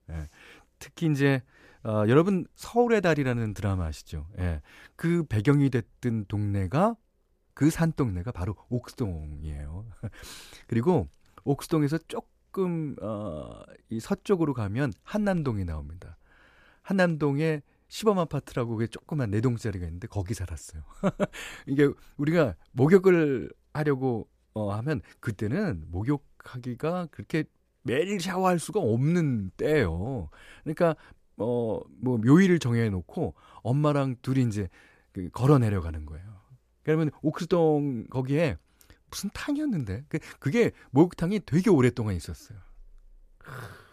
예, 특히 이제 어, 여러분 서울의 달이라는 드라마 아시죠? 예, 그 배경이 됐던 동네가 그 산동네가 바로 옥수동이에요. 그리고 옥수동에서 조금, 어, 서쪽으로 가면 한남동이 나옵니다. 한남동에 시범 아파트라고 조그만 내 동짜리가 있는데 거기 살았어요. 이게 우리가 목욕을 하려고 하면 그때는 목욕하기가 그렇게 매일 샤워할 수가 없는 때예요 그러니까, 어, 뭐, 뭐 묘일을 정해놓고 엄마랑 둘이 이제 걸어 내려가는 거예요. 그러면 옥수동 거기에 무슨 탕이었는데 그게 목욕탕이 되게 오랫동안 있었어요.